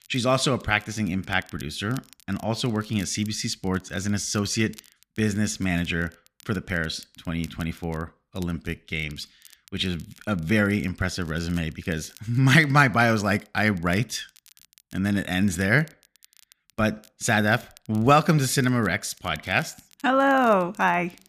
She's also a practicing impact producer and also working at CBC Sports as an associate business manager for the Paris 2024 Olympic Games, which is a very impressive resume because my, my bio is like I write and then it ends there. But Sadaf, welcome to Cinema Rex podcast. Hello. Hi.